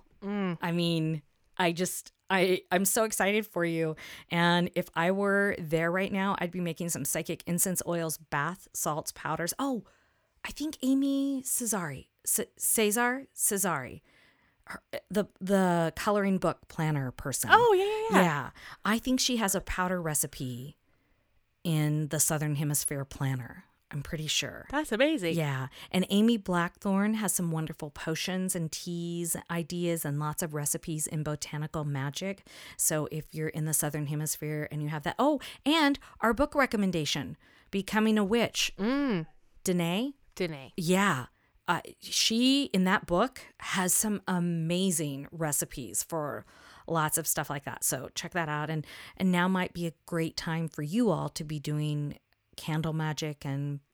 mm. i mean i just i i'm so excited for you and if i were there right now i'd be making some psychic incense oils bath salts powders oh I think Amy Cesari, C- Cesar Cesari, Her, the, the coloring book planner person. Oh, yeah, yeah, yeah, yeah. I think she has a powder recipe in the Southern Hemisphere planner. I'm pretty sure. That's amazing. Yeah. And Amy Blackthorne has some wonderful potions and teas ideas and lots of recipes in botanical magic. So if you're in the Southern Hemisphere and you have that, oh, and our book recommendation Becoming a Witch, Mm. Danae. Danae. Yeah, uh, she in that book has some amazing recipes for lots of stuff like that. So check that out. And and now might be a great time for you all to be doing candle magic and